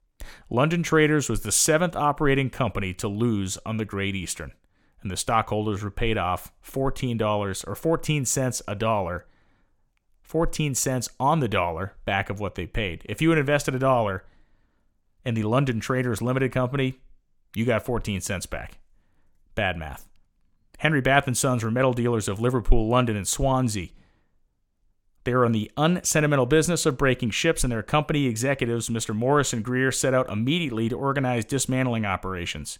London Traders was the seventh operating company to lose on the Great Eastern. And the stockholders were paid off fourteen dollars or fourteen cents a dollar, fourteen cents on the dollar back of what they paid. If you had invested a dollar in the London Traders Limited Company, you got fourteen cents back. Bad math. Henry Bath and Sons were metal dealers of Liverpool, London, and Swansea. They were in the unsentimental business of breaking ships, and their company executives, Mr. Morris and Greer, set out immediately to organize dismantling operations.